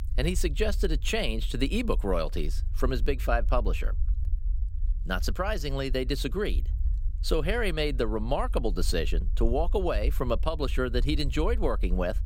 and he suggested a change to the ebook royalties from his big 5 publisher. Not surprisingly, they disagreed. So, Harry made the remarkable decision to walk away from a publisher that he'd enjoyed working with